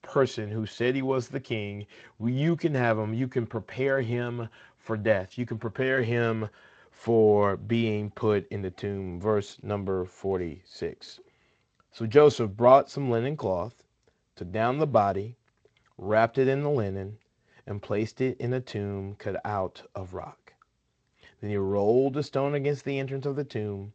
person who said he was the king. You can have him. You can prepare him for death. You can prepare him. For being put in the tomb verse number forty six. So Joseph brought some linen cloth, took down the body, wrapped it in the linen, and placed it in a tomb cut out of rock. Then he rolled a stone against the entrance of the tomb,